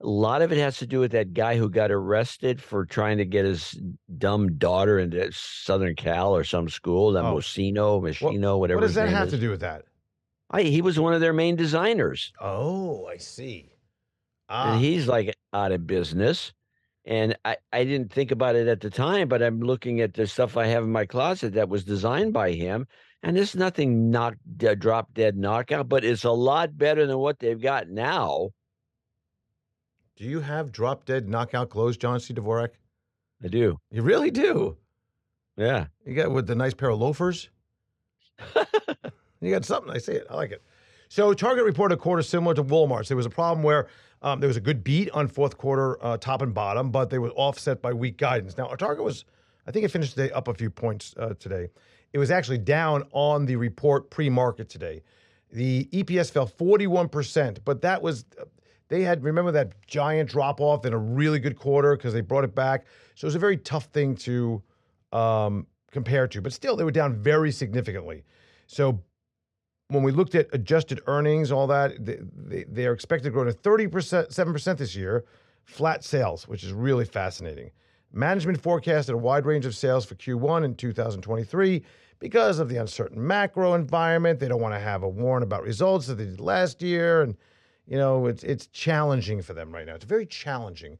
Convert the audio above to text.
a lot of it has to do with that guy who got arrested for trying to get his dumb daughter into Southern Cal or some school, that oh. Mosino Machino, well, whatever. What does that have to do with that? I, he was one of their main designers. Oh, I see. Ah. And he's like out of business. And I, I didn't think about it at the time, but I'm looking at the stuff I have in my closet that was designed by him. And it's nothing knock, dead, drop dead knockout, but it's a lot better than what they've got now. Do you have drop dead knockout clothes, John C. Dvorak? I do. You really do? Yeah. You got with the nice pair of loafers. You got something. I see it. I like it. So, Target reported a quarter similar to Walmart's. There was a problem where um, there was a good beat on fourth quarter uh, top and bottom, but they were offset by weak guidance. Now, our target was, I think it finished today up a few points uh, today. It was actually down on the report pre market today. The EPS fell 41%, but that was, they had, remember that giant drop off in a really good quarter because they brought it back? So, it was a very tough thing to um, compare to, but still, they were down very significantly. So, when we looked at adjusted earnings, all that, they're they, they expected to grow to 37% this year, flat sales, which is really fascinating. management forecasted a wide range of sales for q1 in 2023. because of the uncertain macro environment, they don't want to have a warn about results that they did last year. and, you know, it's it's challenging for them right now. it's very challenging.